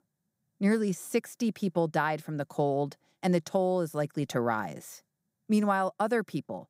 nearly 60 people died from the cold and the toll is likely to rise meanwhile other people